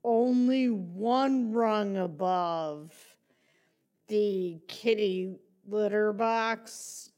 only one rung above. The kitty litter box